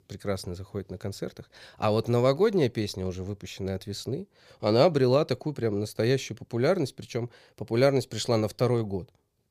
прекрасно заходит на концертах. А вот новогодняя песня, уже выпущенная от весны, она обрела такую прям настоящую популярность. Причем популярность пришла на второй год.